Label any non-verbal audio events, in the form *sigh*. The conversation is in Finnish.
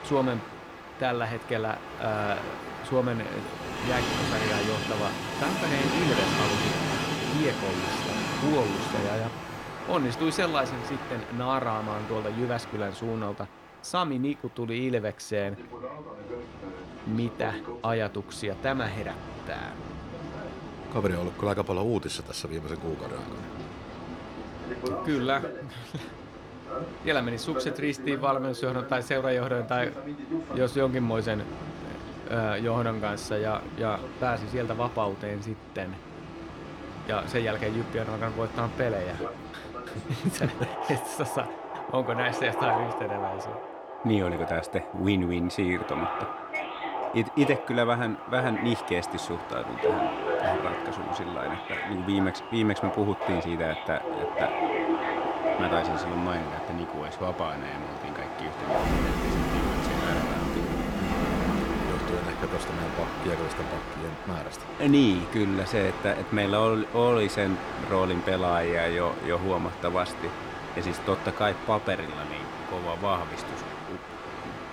Suomen Tällä hetkellä äh, Suomen jääkiekosarjaa johtava Tampereen Ilves halusi kiekollista puolustajaa ja onnistui sellaisen sitten naaraamaan tuolta Jyväskylän suunnalta. Sami Niku tuli Ilvekseen. Mitä ajatuksia tämä herättää? Kaveri on ollut kyllä aika paljon uutissa tässä viimeisen kuukauden aikana. Kyllä, kyllä. Siellä meni sukset ristiin valmennusjohdon tai seurajohdon tai... Jos jonkinmoisen johdon kanssa ja, ja pääsi sieltä vapauteen sitten ja sen jälkeen Jyppi on alkanut voittaa pelejä, *tos* *tos* *tos* onko näistä jotain yhteneväisiä? Niin oliko tästä win-win-siirto, mutta itse kyllä vähän, vähän nihkeästi suhtaudun tähän, tähän ratkaisuun sillä tavalla, että niin viimeksi, viimeksi me puhuttiin siitä, että, että Mä taisin silloin mainita, että Niku olisi vapaana, ja me oltiin kaikki yhtä mieltä sitä, että sen se nyt ilvekseen ainakaan tule. Mm-hmm. Johtuen ehkä tuosta meidän pakkia, kun pakkien määrästä. Niin, kyllä se, että, että meillä oli, oli sen roolin pelaajia jo, jo huomattavasti, ja siis totta kai paperilla niin kuin kova vahvistus